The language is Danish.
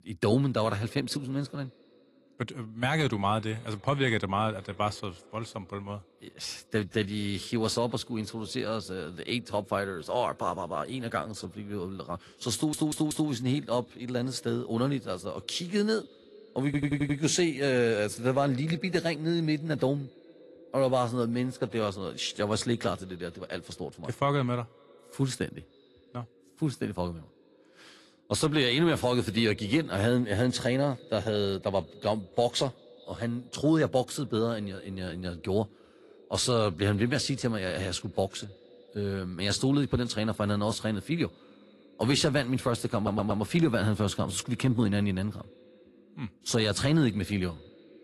i domen, der var der 90.000 mennesker derinde. Mærkede du meget af det? Altså påvirkede det meget, at det var så voldsomt på den måde? Yes. Da, da, de hiver os op og skulle introducere os, uh, the eight top fighters, og oh, bare en af gangen, så, blev så stod vi sådan helt op et eller andet sted, underligt, altså, og kiggede ned, og vi kunne se, at uh, altså der var en lille bitte ring nede i midten af domen, og der var bare sådan noget mennesker, det var sådan noget, sh, jeg var slet ikke klar til det der, det var alt for stort for mig. Det fuckede med dig? Fuldstændig. Ja. No. Fuldstændig fuckede med mig. Og så blev jeg endnu mere fucket, fordi jeg gik ind, og jeg havde en, jeg havde en træner, der, havde, der var bokser, og han troede, jeg boxede bedre, end jeg, end, jeg, end jeg gjorde. Og så blev han ved med at sige til mig, at jeg, at jeg skulle boxe. Øh, men jeg stolede ikke på den træner, for han havde også trænet Filio. Og hvis jeg vandt min første kamp, og Filio vandt hans første kamp, så skulle vi kæmpe mod hinanden i en anden kamp. Hmm. Så jeg trænede ikke med Filio